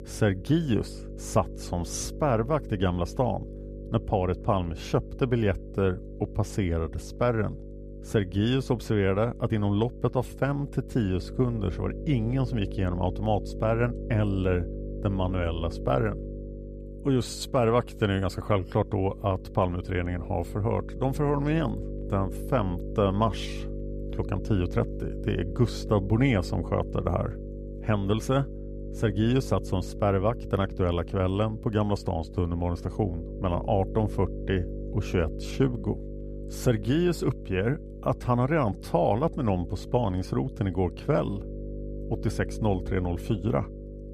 Sergius satt som spärrvakt i Gamla stan när paret Palme köpte biljetter och passerade spärren. Sergius observerade att inom loppet av 5-10 sekunder så var det ingen som gick igenom automatspärren eller den manuella spärren. Och just spärrvakten är ganska självklart då att Palmeutredningen har förhört. De förhör mig igen den 5 mars klockan 10.30. Det är Gustav Bonnet som sköter det här. Händelse. Sergius satt som spärrvakt den aktuella kvällen på Gamla Stans Dundemagen station mellan 18.40 och 21.20. Sergius uppger att han har redan talat med någon på spaningsroten igår kväll 860304